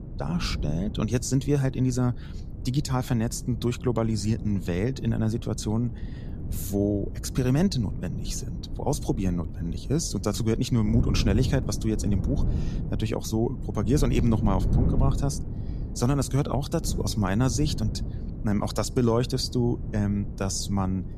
darstellt und jetzt sind wir halt in dieser digital vernetzten, durchglobalisierten Welt in einer Situation, wo Experimente notwendig sind, wo Ausprobieren notwendig ist und dazu gehört nicht nur Mut und Schnelligkeit, was du jetzt in dem Buch natürlich auch so propagierst und eben noch mal auf den Punkt gebracht hast, sondern es gehört auch dazu aus meiner Sicht und auch das beleuchtest du, dass man